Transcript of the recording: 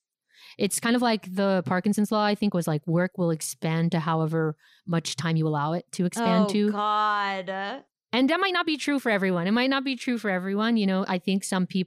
it's kind of like the Parkinson's law. I think was like work will expand to however much time you allow it to expand oh, to. Oh, God, and that might not be true for everyone. It might not be true for everyone. You know, I think some